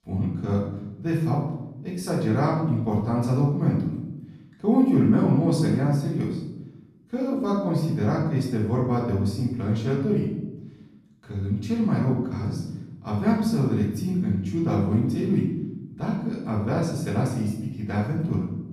că, de fapt, exageram importanța documentului. Că unchiul meu nu o să-l ia în serios. Că va considera că este vorba de o simplă înșelătorie. Că, în cel mai rău caz, aveam să-l rețin în ciuda voinței lui, dacă avea să se lase ispitii de aventură.